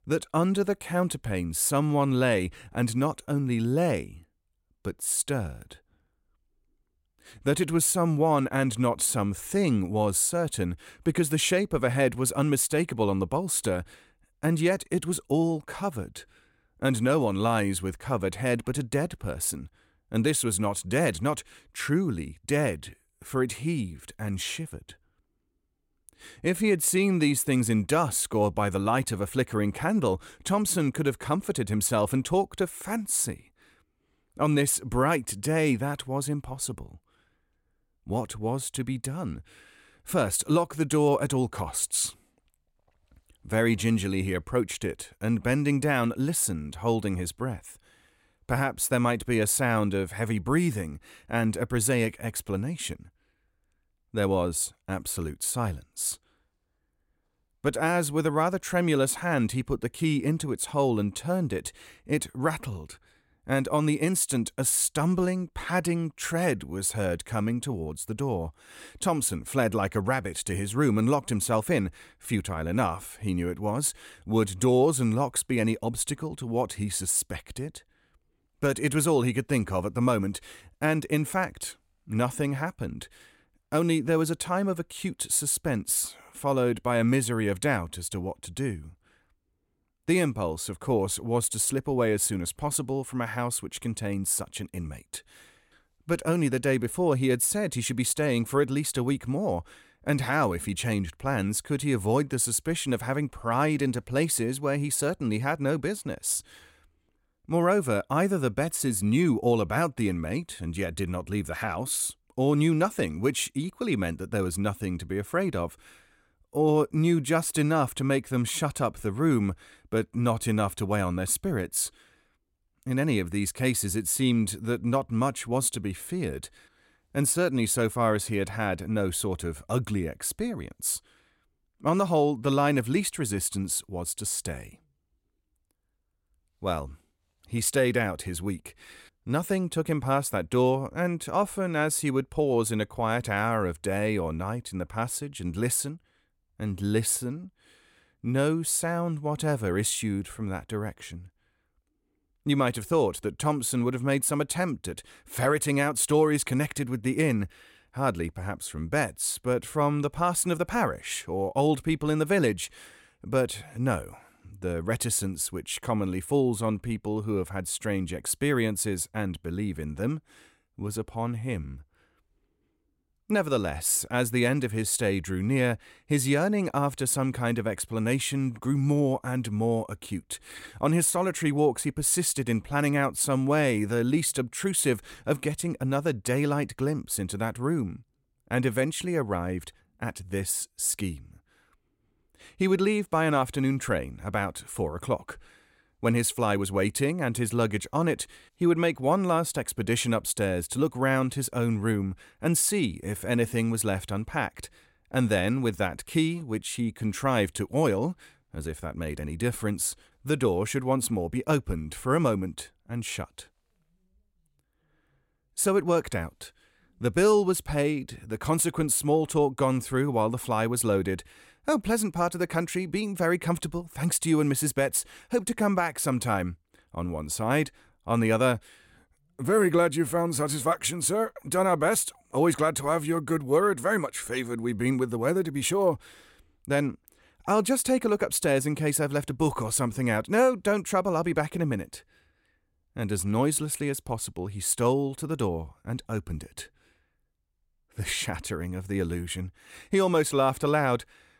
that under the counterpane someone lay, and not only lay, but stirred. That it was someone and not something was certain, because the shape of a head was unmistakable on the bolster, and yet it was all covered. And no one lies with covered head but a dead person, and this was not dead, not truly dead, for it heaved and shivered. If he had seen these things in dusk or by the light of a flickering candle, Thompson could have comforted himself and talked of fancy. On this bright day that was impossible. What was to be done? First, lock the door at all costs. Very gingerly he approached it, and bending down, listened, holding his breath. Perhaps there might be a sound of heavy breathing and a prosaic explanation. There was absolute silence. But as, with a rather tremulous hand, he put the key into its hole and turned it, it rattled. And on the instant a stumbling, padding tread was heard coming towards the door. Thompson fled like a rabbit to his room and locked himself in. Futile enough, he knew it was. Would doors and locks be any obstacle to what he suspected? But it was all he could think of at the moment, and, in fact, nothing happened. Only there was a time of acute suspense, followed by a misery of doubt as to what to do. The impulse, of course, was to slip away as soon as possible from a house which contained such an inmate. But only the day before he had said he should be staying for at least a week more, and how, if he changed plans, could he avoid the suspicion of having pried into places where he certainly had no business? Moreover, either the Betzes knew all about the inmate, and yet did not leave the house, or knew nothing, which equally meant that there was nothing to be afraid of. Or knew just enough to make them shut up the room, but not enough to weigh on their spirits. In any of these cases, it seemed that not much was to be feared, and certainly so far as he had had no sort of ugly experience. On the whole, the line of least resistance was to stay. Well, he stayed out his week. Nothing took him past that door, and often as he would pause in a quiet hour of day or night in the passage and listen, and listen? No sound whatever issued from that direction. You might have thought that Thompson would have made some attempt at ferreting out stories connected with the inn, hardly perhaps from Betts, but from the parson of the parish, or old people in the village. But no, the reticence which commonly falls on people who have had strange experiences and believe in them, was upon him. Nevertheless, as the end of his stay drew near, his yearning after some kind of explanation grew more and more acute. On his solitary walks he persisted in planning out some way, the least obtrusive, of getting another daylight glimpse into that room, and eventually arrived at this scheme. He would leave by an afternoon train about four o'clock. When his fly was waiting and his luggage on it, he would make one last expedition upstairs to look round his own room and see if anything was left unpacked, and then, with that key which he contrived to oil, as if that made any difference, the door should once more be opened for a moment and shut. So it worked out. The bill was paid. The consequent small talk gone through while the fly was loaded. Oh, pleasant part of the country, being very comfortable thanks to you and Mrs. Betts. Hope to come back some time. On one side, on the other, very glad you found satisfaction, sir. Done our best. Always glad to have your good word. Very much favoured we've been with the weather, to be sure. Then, I'll just take a look upstairs in case I've left a book or something out. No, don't trouble. I'll be back in a minute. And as noiselessly as possible, he stole to the door and opened it. The shattering of the illusion. He almost laughed aloud.